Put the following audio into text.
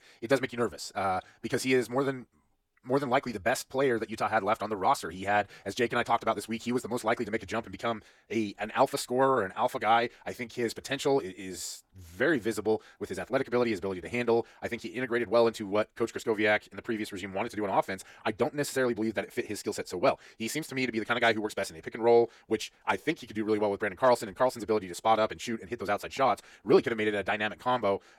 it does make you nervous uh, because he is more than more than likely the best player that Utah had left on the roster. He had, as Jake and I talked about this week, he was the most likely to make a jump and become a an alpha scorer or an alpha guy. I think his potential is. is very visible with his athletic ability, his ability to handle. I think he integrated well into what Coach Kraskoviak in the previous regime wanted to do on offense. I don't necessarily believe that it fit his skill set so well. He seems to me to be the kind of guy who works best in a pick and roll, which I think he could do really well with Brandon Carlson. And Carlson's ability to spot up and shoot and hit those outside shots really could have made it a dynamic combo.